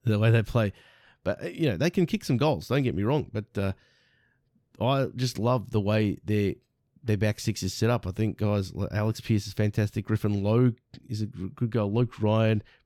the way they play. But you know they can kick some goals. Don't get me wrong. But uh, I just love the way they. are their back six is set up. I think guys, Alex Pierce is fantastic. Griffin Lowe is a good guy. Luke Ryan,